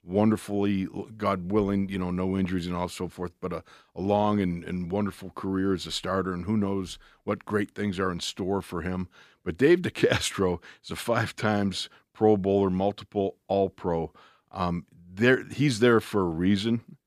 wonderfully, God willing, you know, no injuries and all so forth, but a, a long and, and wonderful career as a starter. And who knows what great things are in store for him. But Dave DeCastro is a five times Pro Bowler, multiple All Pro. Um, there, he's there for a reason.